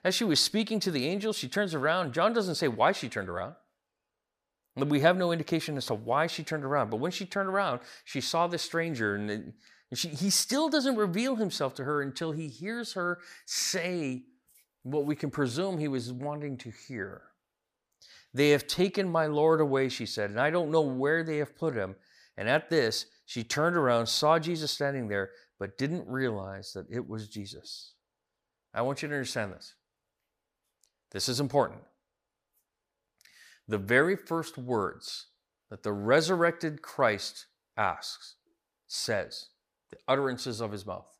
as she was speaking to the angel, she turns around. John doesn't say why she turned around. We have no indication as to why she turned around. But when she turned around, she saw this stranger. And, then, and she, he still doesn't reveal himself to her until he hears her say what we can presume he was wanting to hear. They have taken my Lord away, she said, and I don't know where they have put him. And at this, she turned around, saw Jesus standing there, but didn't realize that it was Jesus. I want you to understand this. This is important. The very first words that the resurrected Christ asks, says, the utterances of his mouth,